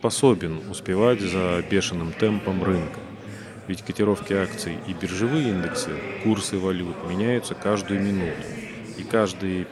успевать за бешеным темпом рынка. Ведь котировки акций и биржевые индексы, курсы валют меняются каждую минуту. И каждые